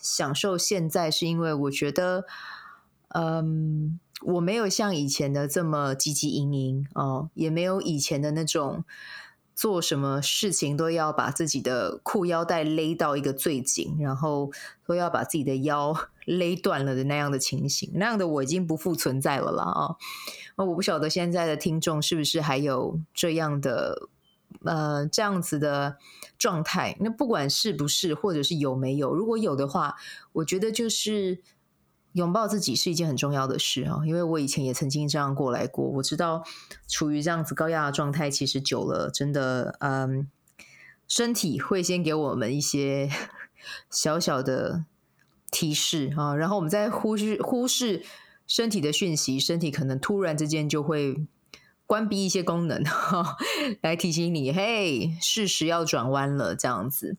享受现在，是因为我觉得，嗯，我没有像以前的这么汲汲营营也没有以前的那种做什么事情都要把自己的裤腰带勒到一个最紧，然后。都要把自己的腰勒断了的那样的情形，那样的我已经不复存在了啦啊！哦，我不晓得现在的听众是不是还有这样的呃这样子的状态。那不管是不是，或者是有没有，如果有的话，我觉得就是拥抱自己是一件很重要的事啊、哦。因为我以前也曾经这样过来过，我知道处于这样子高压的状态，其实久了真的，嗯，身体会先给我们一些。小小的提示啊，然后我们再忽视忽视身体的讯息，身体可能突然之间就会关闭一些功能，来提醒你，嘿，适时要转弯了，这样子